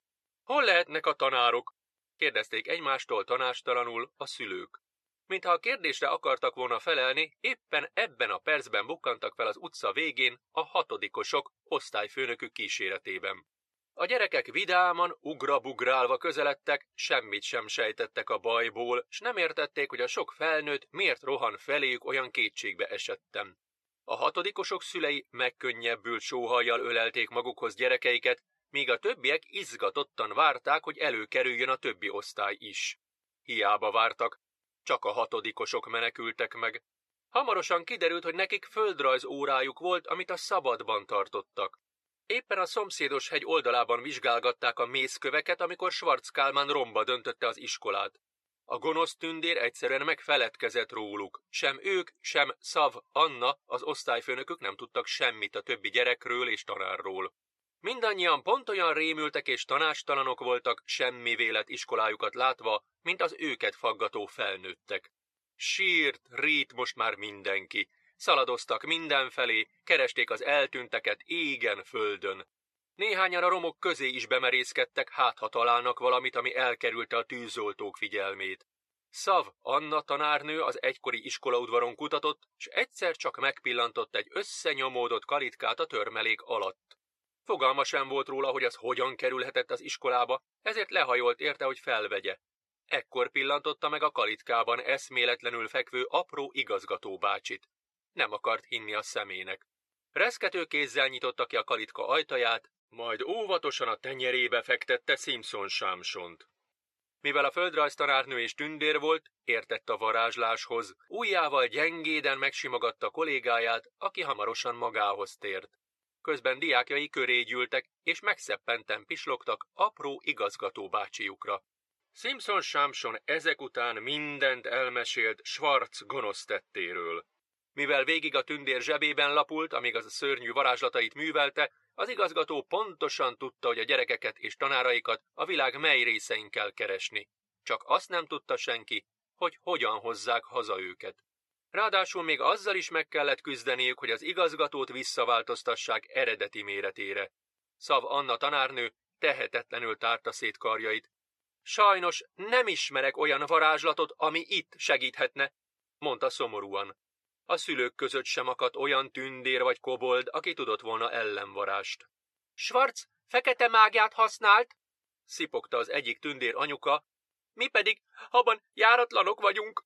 Hol lehetnek a tanárok? kérdezték egymástól tanástalanul a szülők. Mintha a kérdésre akartak volna felelni, éppen ebben a percben bukkantak fel az utca végén a hatodikosok osztályfőnökük kíséretében. A gyerekek vidáman, ugra-bugrálva közeledtek, semmit sem sejtettek a bajból, s nem értették, hogy a sok felnőtt miért rohan feléjük olyan kétségbe esettem. A hatodikosok szülei megkönnyebbült sóhajjal ölelték magukhoz gyerekeiket, míg a többiek izgatottan várták, hogy előkerüljön a többi osztály is. Hiába vártak, csak a hatodikosok menekültek meg. Hamarosan kiderült, hogy nekik földrajz órájuk volt, amit a szabadban tartottak. Éppen a szomszédos hegy oldalában vizsgálgatták a mészköveket, amikor Schwarzkálmán romba döntötte az iskolát. A gonosz tündér egyszerűen megfeledkezett róluk. Sem ők, sem Szav Anna, az osztályfőnökök nem tudtak semmit a többi gyerekről és tanárról. Mindannyian pont olyan rémültek és tanástalanok voltak, semmi vélet iskolájukat látva, mint az őket faggató felnőttek. Sírt, rít most már mindenki. Szaladoztak mindenfelé, keresték az eltűnteket égen földön. Néhányan a romok közé is bemerészkedtek, hát találnak valamit, ami elkerülte a tűzoltók figyelmét. Szav, Anna tanárnő az egykori iskolaudvaron kutatott, s egyszer csak megpillantott egy összenyomódott kalitkát a törmelék alatt. Fogalma sem volt róla, hogy az hogyan kerülhetett az iskolába, ezért lehajolt érte, hogy felvegye. Ekkor pillantotta meg a kalitkában eszméletlenül fekvő apró igazgató bácsit. Nem akart hinni a szemének. Reszkető kézzel nyitotta ki a kalitka ajtaját, majd óvatosan a tenyerébe fektette Simpson sámsont. Mivel a földrajztanárnő és tündér volt, értett a varázsláshoz, újjával gyengéden megsimogatta kollégáját, aki hamarosan magához tért közben diákjai köré gyűltek, és megszeppenten pislogtak apró igazgató bácsiukra. Simpson Samson ezek után mindent elmesélt Schwarz gonosz tettéről. Mivel végig a tündér zsebében lapult, amíg az a szörnyű varázslatait művelte, az igazgató pontosan tudta, hogy a gyerekeket és tanáraikat a világ mely részein kell keresni. Csak azt nem tudta senki, hogy hogyan hozzák haza őket. Ráadásul még azzal is meg kellett küzdeniük, hogy az igazgatót visszaváltoztassák eredeti méretére. Szav Anna tanárnő tehetetlenül tárta szétkarjait. Sajnos nem ismerek olyan varázslatot, ami itt segíthetne, mondta szomorúan. A szülők között sem akadt olyan tündér vagy kobold, aki tudott volna ellenvarást. Svarc fekete mágját használt, szipogta az egyik tündér anyuka. Mi pedig abban járatlanok vagyunk.